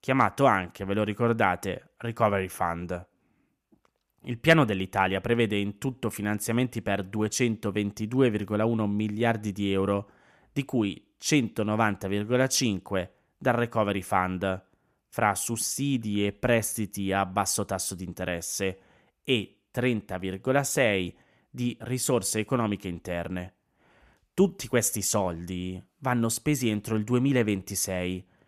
chiamato anche, ve lo ricordate, Recovery Fund. Il piano dell'Italia prevede in tutto finanziamenti per 222,1 miliardi di euro, di cui 190,5 dal Recovery Fund, fra sussidi e prestiti a basso tasso di interesse e 30,6 di risorse economiche interne. Tutti questi soldi vanno spesi entro il 2026,